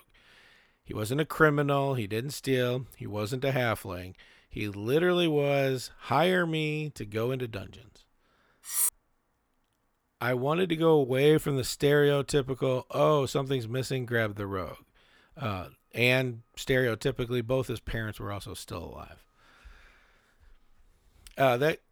He wasn't a criminal. He didn't steal. He wasn't a halfling. He literally was hire me to go into dungeons. I wanted to go away from the stereotypical oh, something's missing, grab the rogue. Uh, and stereotypically, both his parents were also still alive. Uh, that.